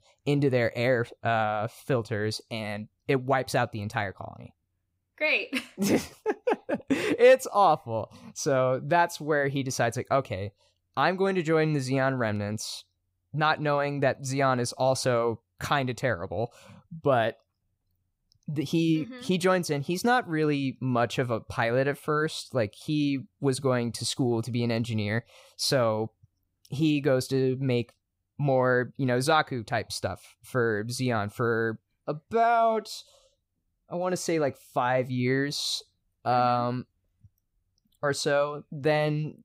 into their air uh, filters, and it wipes out the entire colony. Great. It's awful. So that's where he decides. Like, okay, I'm going to join the Xeon remnants, not knowing that Xeon is also kind of terrible. But he Mm -hmm. he joins in. He's not really much of a pilot at first. Like, he was going to school to be an engineer, so he goes to make more, you know, Zaku type stuff for Zeon for about I want to say like 5 years um or so then